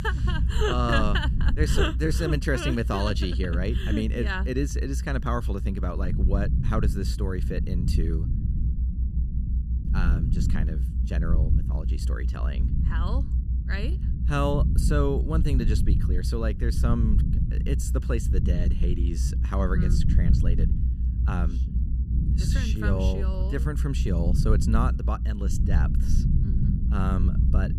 there's some interesting mythology here right i mean it, yeah. it is it is kind of powerful to think about like what how does this story fit into. Um, just kind of general mythology storytelling. Hell, right? Hell. So one thing to just be clear. So like, there's some. It's the place of the dead, Hades, however mm-hmm. it gets translated. Um, different Sheol, from Sheol, different from Sheol. So it's not the endless depths. Mm-hmm. Um, but